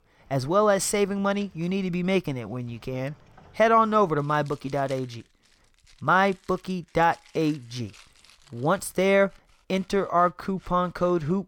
As well as saving money, you need to be making it when you can. Head on over to mybookie.ag. Mybookie.ag. Once there, enter our coupon code